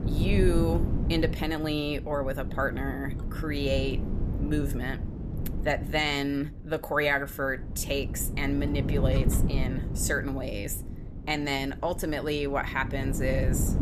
you independently or with a partner create movement that then the choreographer takes and manipulates in certain ways and then ultimately what happens is